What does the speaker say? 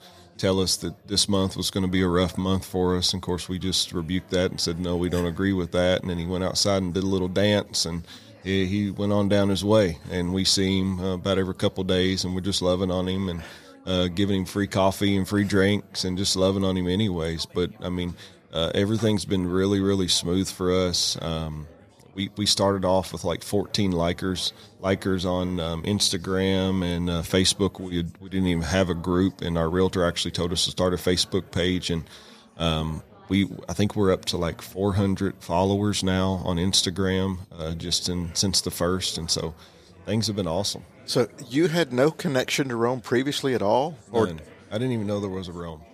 tell us that this month was going to be a rough month for us and of course we just rebuked that and said no we don't agree with that and then he went outside and did a little dance and he went on down his way, and we see him about every couple of days, and we're just loving on him and uh, giving him free coffee and free drinks, and just loving on him, anyways. But I mean, uh, everything's been really, really smooth for us. Um, we we started off with like 14 likers, likers on um, Instagram and uh, Facebook. We we didn't even have a group, and our realtor actually told us to start a Facebook page, and um, we, I think we're up to like 400 followers now on Instagram uh, just in, since the first. And so things have been awesome. So, you had no connection to Rome previously at all? None. Or? I didn't even know there was a Rome.